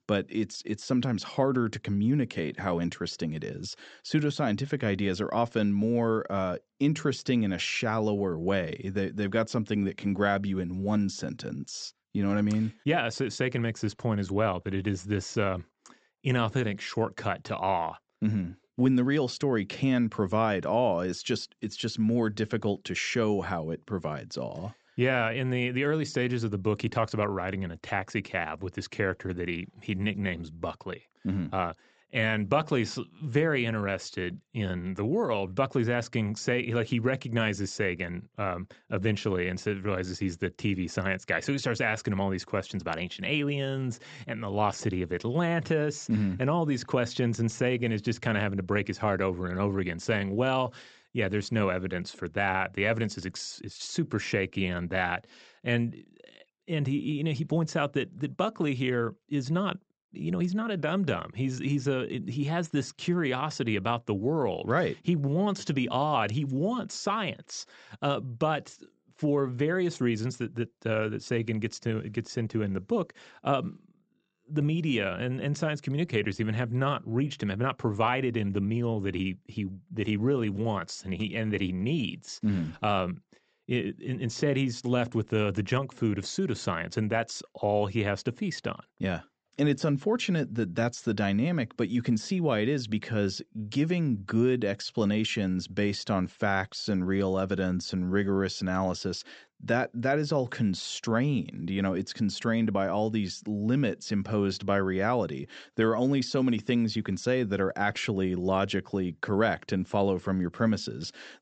but it's it's sometimes harder to communicate how interesting it is. Pseudoscientific ideas are often more uh, interesting in a shallower way. They, they've got something that can grab you in one sentence. You know what I mean? Yeah. So Sagan makes this point as well that it is this uh, inauthentic shortcut to awe. Mm-hmm. When the real story can provide awe, it's just it's just more difficult to show how it provides awe. Yeah. In the, the early stages of the book, he talks about riding in a taxi cab with this character that he, he nicknames Buckley. Mm-hmm. Uh, and buckley's very interested in the world buckley's asking say, like he recognizes sagan um, eventually and so realizes he's the tv science guy so he starts asking him all these questions about ancient aliens and the lost city of atlantis mm-hmm. and all these questions and sagan is just kind of having to break his heart over and over again saying well yeah there's no evidence for that the evidence is, is super shaky on that and, and he, you know, he points out that, that buckley here is not you know he's not a dumb dumb. He's he's a he has this curiosity about the world. Right. He wants to be odd. He wants science. Uh, but for various reasons that that, uh, that Sagan gets to gets into in the book, um, the media and, and science communicators even have not reached him. Have not provided him the meal that he he that he really wants and he and that he needs. Mm. Um, it, it, instead, he's left with the the junk food of pseudoscience, and that's all he has to feast on. Yeah. And it's unfortunate that that's the dynamic, but you can see why it is because giving good explanations based on facts and real evidence and rigorous analysis that that is all constrained you know it's constrained by all these limits imposed by reality there are only so many things you can say that are actually logically correct and follow from your premises